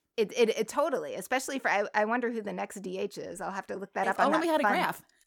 It, it, it totally, especially for. I, I wonder who the next DH is. I'll have to look that I up. Oh no, we had fun, a graph.